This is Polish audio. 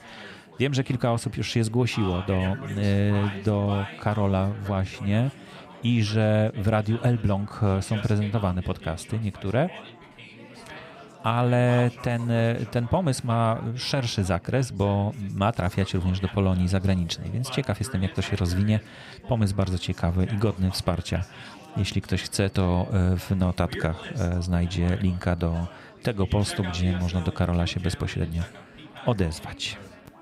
Wiem, że kilka osób już się zgłosiło do, do Karola właśnie i że w Radiu Elbląg są prezentowane podcasty, niektóre, ale ten, ten pomysł ma szerszy zakres, bo ma trafiać również do Polonii zagranicznej, więc ciekaw jestem, jak to się rozwinie. Pomysł bardzo ciekawy i godny wsparcia. Jeśli ktoś chce, to w notatkach znajdzie linka do tego postu, gdzie można do Karola się bezpośrednio odezwać.